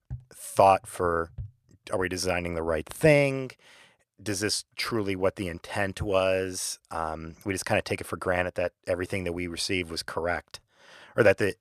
thought for, are we designing the right thing. Does this truly what the intent was? Um, we just kind of take it for granted that everything that we receive was correct or that the